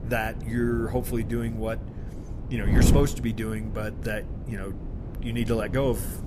that you're hopefully doing what, you know, you're supposed to be doing, but that, you know, you need to let go of